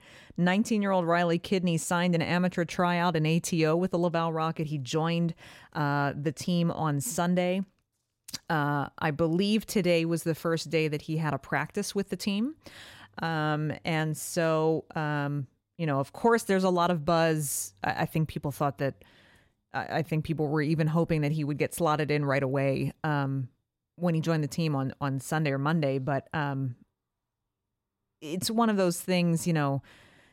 19 year old Riley Kidney signed an amateur tryout in ATO with the Laval Rocket he joined uh, the team on Sunday uh, I believe today was the first day that he had a practice with the team, um, and so um, you know, of course, there's a lot of buzz. I, I think people thought that, I-, I think people were even hoping that he would get slotted in right away um, when he joined the team on on Sunday or Monday. But um, it's one of those things, you know,